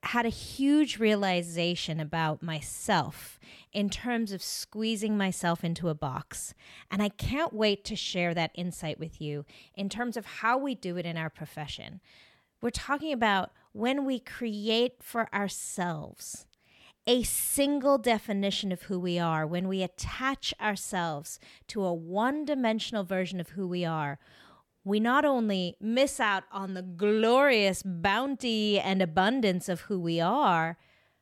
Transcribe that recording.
had a huge realization about myself in terms of squeezing myself into a box. And I can't wait to share that insight with you in terms of how we do it in our profession. We're talking about when we create for ourselves a single definition of who we are, when we attach ourselves to a one dimensional version of who we are. We not only miss out on the glorious bounty and abundance of who we are,